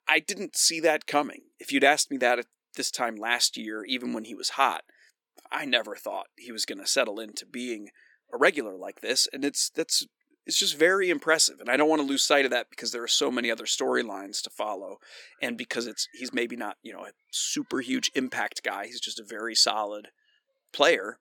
I didn't see that coming. If you'd asked me that at this time last year, even when he was hot, I never thought he was going to settle into being a regular like this. And it's, that's, it's just very impressive. And I don't want to lose sight of that because there are so many other storylines to follow. And because it's, he's maybe not you know a super huge impact guy, he's just a very solid player